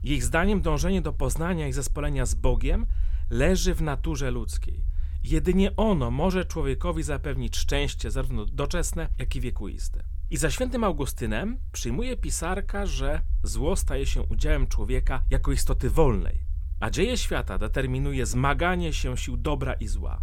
Jej zdaniem dążenie do poznania i zespolenia z Bogiem leży w naturze ludzkiej. Jedynie ono może człowiekowi zapewnić szczęście, zarówno doczesne, jak i wiekuiste. I za św. Augustynem przyjmuje pisarka, że zło staje się udziałem człowieka jako istoty wolnej. A dzieje świata determinuje zmaganie się sił dobra i zła.